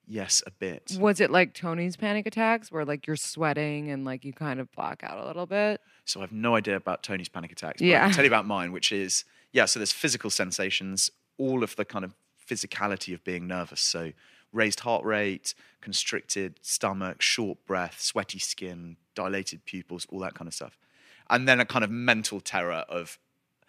Yes, a bit. Was it like Tony's panic attacks, where like you're sweating and like you kind of black out a little bit? So I have no idea about Tony's panic attacks. Yeah, I'll tell you about mine, which is yeah. So there's physical sensations, all of the kind of physicality of being nervous. So raised heart rate, constricted stomach, short breath, sweaty skin, dilated pupils, all that kind of stuff, and then a kind of mental terror of